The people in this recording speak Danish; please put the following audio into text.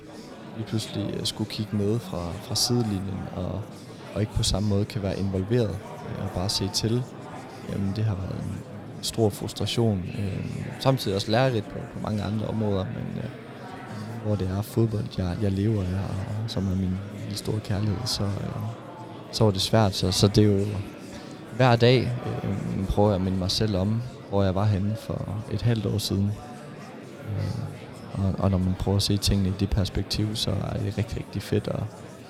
lige pludselig skulle kigge ned fra fra sidelinjen og og ikke på samme måde kan være involveret øh, og bare se til øhm, det har været en en stor frustration øhm, samtidig også lærerigt på på mange andre områder men øh, men nu hvor det er fodbold jeg, jeg lever af og som er min min helt store kærlighed så øh, så var det svært så så det er jo hver dag øh, prøver jeg at minde mig selv om hvor jeg var henne for et, et, et, et halvt år siden øh, og, og når man prøver at se tingene i det perspektiv, så er det rigtig, rigtig fedt at,